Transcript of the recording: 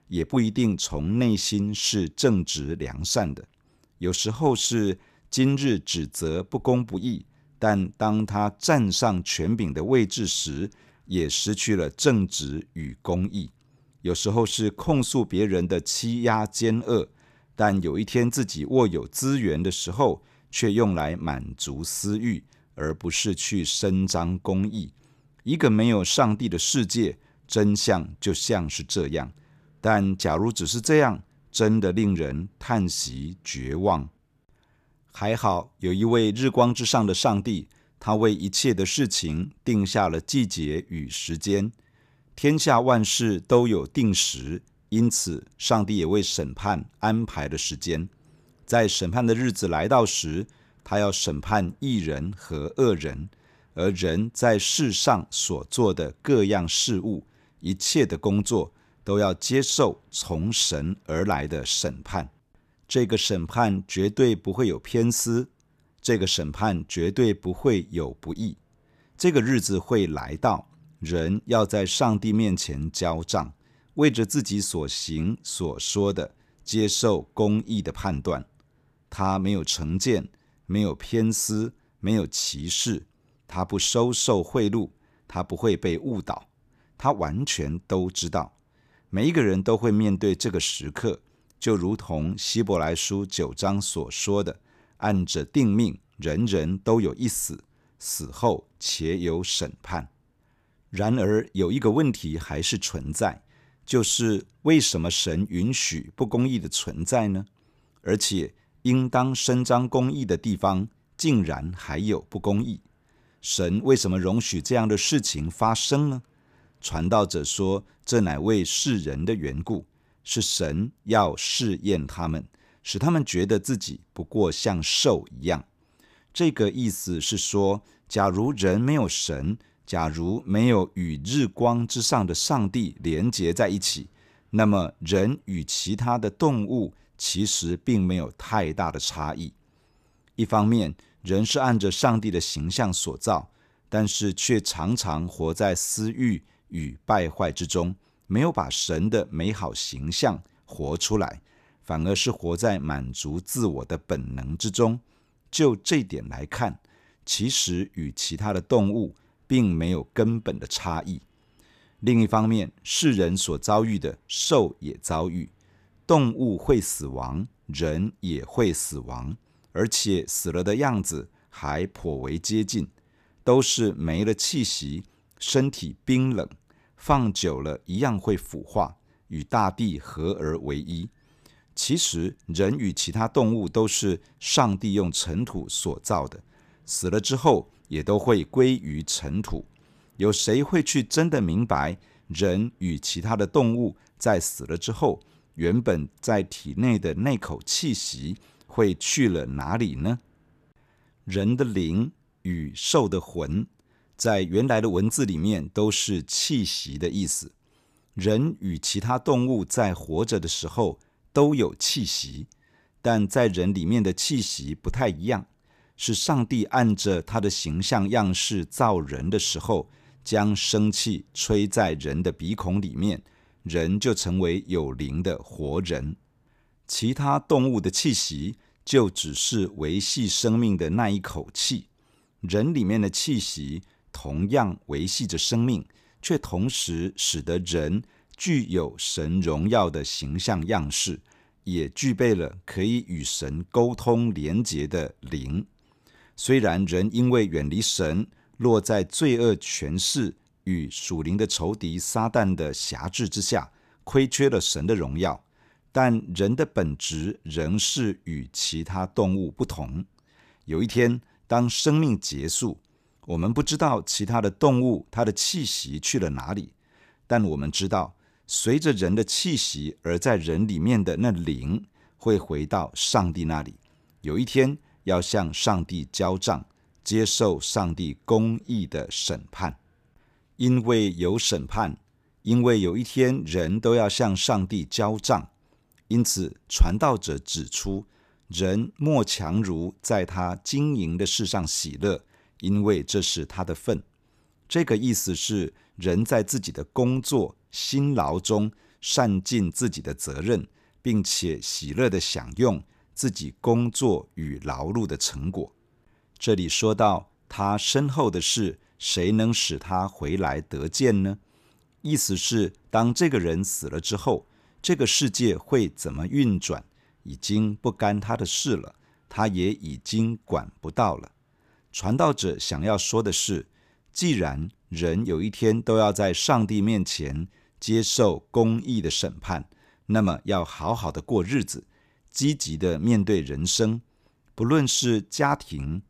也不一定从内心是正直良善的。有时候是今日指责不公不义，但当他站上权柄的位置时，也失去了正直与公义。有时候是控诉别人的欺压奸恶，但有一天自己握有资源的时候，却用来满足私欲，而不是去伸张公义。一个没有上帝的世界，真相就像是这样。但假如只是这样，真的令人叹息绝望。还好有一位日光之上的上帝，他为一切的事情定下了季节与时间。天下万事都有定时，因此上帝也为审判安排了时间。在审判的日子来到时，他要审判一人和二人，而人在世上所做的各样事物，一切的工作。都要接受从神而来的审判，这个审判绝对不会有偏私，这个审判绝对不会有不义。这个日子会来到，人要在上帝面前交账，为着自己所行所说的接受公义的判断。他没有成见，没有偏私，没有歧视。他不收受贿赂，他不会被误导，他完全都知道。每一个人都会面对这个时刻，就如同希伯来书九章所说的：“按着定命，人人都有一死，死后且有审判。”然而，有一个问题还是存在，就是为什么神允许不公义的存在呢？而且，应当伸张公义的地方，竟然还有不公义，神为什么容许这样的事情发生呢？传道者说：“这乃为世人的缘故，是神要试验他们，使他们觉得自己不过像兽一样。”这个意思是说，假如人没有神，假如没有与日光之上的上帝连接在一起，那么人与其他的动物其实并没有太大的差异。一方面，人是按着上帝的形象所造，但是却常常活在私欲。与败坏之中，没有把神的美好形象活出来，反而是活在满足自我的本能之中。就这一点来看，其实与其他的动物并没有根本的差异。另一方面，世人所遭遇的兽也遭遇，动物会死亡，人也会死亡，而且死了的样子还颇为接近，都是没了气息。身体冰冷，放久了一样会腐化，与大地合而为一。其实，人与其他动物都是上帝用尘土所造的，死了之后也都会归于尘土。有谁会去真的明白，人与其他的动物在死了之后，原本在体内的那口气息会去了哪里呢？人的灵与兽的魂。在原来的文字里面，都是气息的意思。人与其他动物在活着的时候都有气息，但在人里面的气息不太一样。是上帝按着他的形象样式造人的时候，将生气吹在人的鼻孔里面，人就成为有灵的活人。其他动物的气息就只是维系生命的那一口气，人里面的气息。同样维系着生命，却同时使得人具有神荣耀的形象样式，也具备了可以与神沟通连结的灵。虽然人因为远离神，落在罪恶权势与属灵的仇敌撒旦的辖制之下，亏缺了神的荣耀，但人的本质仍是与其他动物不同。有一天，当生命结束。我们不知道其他的动物它的气息去了哪里，但我们知道，随着人的气息而在人里面的那灵会回到上帝那里。有一天要向上帝交账，接受上帝公义的审判。因为有审判，因为有一天人都要向上帝交账，因此传道者指出，人莫强如在他经营的事上喜乐。因为这是他的份，这个意思是人在自己的工作辛劳中善尽自己的责任，并且喜乐的享用自己工作与劳碌的成果。这里说到他身后的事，谁能使他回来得见呢？意思是当这个人死了之后，这个世界会怎么运转，已经不干他的事了，他也已经管不到了。传道者想要说的是：既然人有一天都要在上帝面前接受公义的审判，那么要好好的过日子，积极的面对人生，不论是家庭